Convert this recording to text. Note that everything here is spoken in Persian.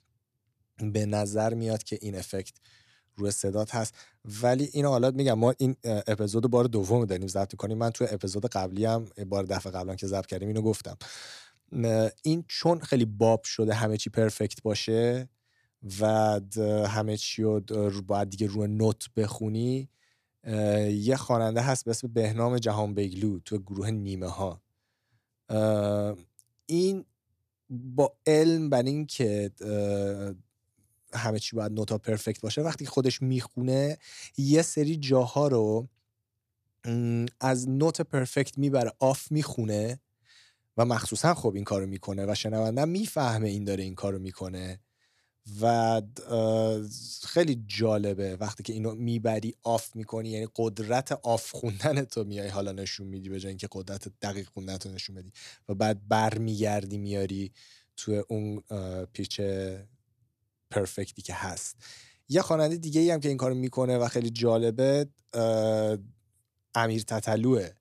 به نظر میاد که این افکت روی صدات هست ولی این حالا میگم ما این اپیزودو بار دوم داریم ضبط کنیم من توی اپیزود قبلی هم بار دفعه قبلا که ضبط کردیم اینو گفتم این چون خیلی باب شده همه چی پرفکت باشه و همه چی رو باید دیگه روی نوت بخونی یه خواننده هست بس به اسم بهنام جهان تو گروه نیمه ها این با علم بر این که همه چی باید نوتا پرفکت باشه وقتی خودش میخونه یه سری جاها رو از نوت پرفکت میبره آف میخونه و مخصوصا خوب این کارو میکنه و شنوندن میفهمه این داره این کارو میکنه و خیلی جالبه وقتی که اینو میبری آف میکنی یعنی قدرت آف خوندن تو میای حالا نشون میدی به جایی که قدرت دقیق خوندن تو نشون بدی و بعد بر میگردی میاری تو اون پیچ پرفکتی که هست یه خواننده دیگه ای هم که این کارو میکنه و خیلی جالبه امیر تطلوه